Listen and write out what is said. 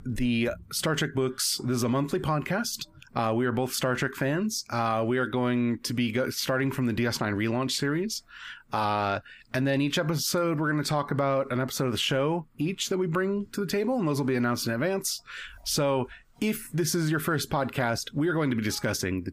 the Star Trek books. This is a monthly podcast. Uh, we are both Star Trek fans. Uh, we are going to be go- starting from the DS Nine relaunch series. Uh, and then each episode, we're going to talk about an episode of the show each that we bring to the table, and those will be announced in advance. So, if this is your first podcast, we are going to be discussing the